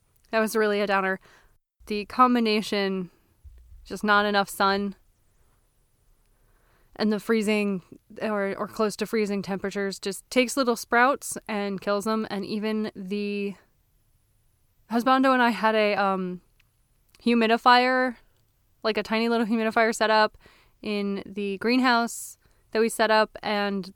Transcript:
That was really a downer. The combination, just not enough sun and the freezing or, or close to freezing temperatures just takes little sprouts and kills them and even the husbando and i had a um, humidifier like a tiny little humidifier set up in the greenhouse that we set up and